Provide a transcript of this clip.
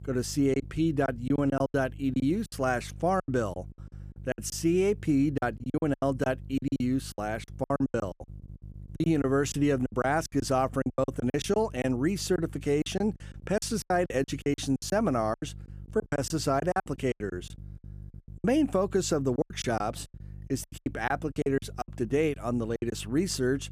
go to cap.unl.edu/farmbill. That's cap.unl.edu/farmbill. The University of Nebraska is offering both initial and recertification pesticide education seminars for pesticide applicators. The main focus of the workshops is to keep applicators up to date on the latest research